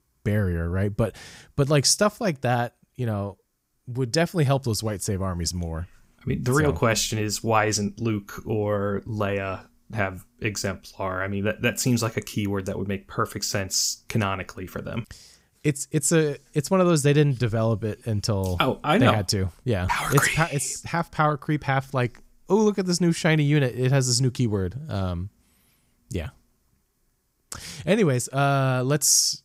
barrier right but but like stuff like that you know would definitely help those white save armies more I mean the so. real question is why isn't Luke or Leia have exemplar I mean that that seems like a keyword that would make perfect sense canonically for them It's it's a it's one of those they didn't develop it until oh, I they know. had to yeah it's, pa- it's half power creep half like Oh look at this new shiny unit. It has this new keyword. Um yeah. Anyways, uh let's